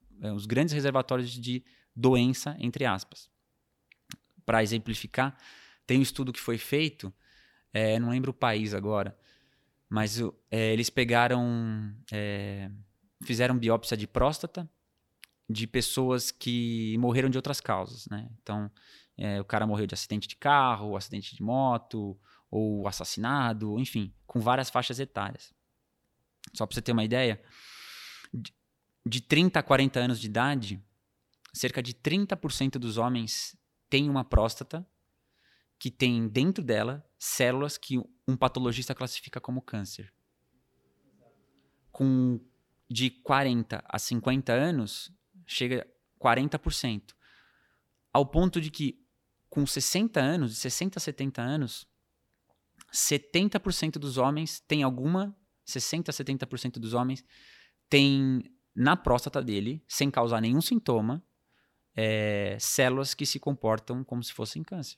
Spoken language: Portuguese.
é, os grandes reservatórios de doença entre aspas para exemplificar tem um estudo que foi feito é, não lembro o país agora mas é, eles pegaram é, fizeram biópsia de próstata de pessoas que morreram de outras causas né? então é, o cara morreu de acidente de carro acidente de moto ou assassinado, enfim, com várias faixas etárias. Só para você ter uma ideia, de 30 a 40 anos de idade, cerca de 30% dos homens têm uma próstata que tem dentro dela células que um patologista classifica como câncer. Com De 40 a 50 anos, chega a 40%. Ao ponto de que com 60 anos, de 60% a 70 anos. 70% dos homens tem alguma, 60% a 70% dos homens tem na próstata dele, sem causar nenhum sintoma, é, células que se comportam como se fossem